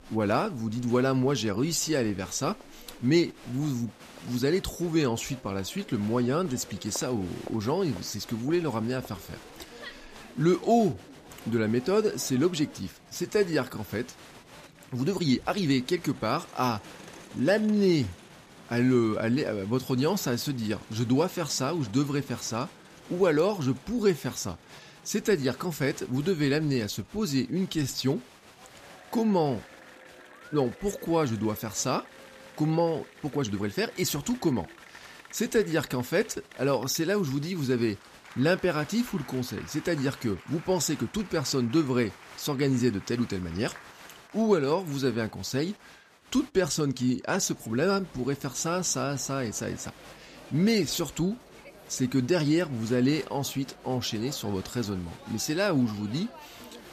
voilà, vous dites, voilà, moi j'ai réussi à aller vers ça, mais vous, vous, vous allez trouver ensuite par la suite le moyen d'expliquer ça aux, aux gens et c'est ce que vous voulez leur amener à faire faire. Le haut de la méthode, c'est l'objectif, c'est-à-dire qu'en fait vous devriez arriver quelque part à l'amener, à, le, à, le, à votre audience, à se dire, je dois faire ça, ou je devrais faire ça, ou alors je pourrais faire ça. C'est-à-dire qu'en fait, vous devez l'amener à se poser une question, comment, non, pourquoi je dois faire ça, comment, pourquoi je devrais le faire, et surtout comment. C'est-à-dire qu'en fait, alors c'est là où je vous dis, vous avez l'impératif ou le conseil, c'est-à-dire que vous pensez que toute personne devrait s'organiser de telle ou telle manière, ou alors, vous avez un conseil, toute personne qui a ce problème pourrait faire ça, ça, ça et ça et ça. Mais surtout, c'est que derrière, vous allez ensuite enchaîner sur votre raisonnement. Mais c'est là où je vous dis,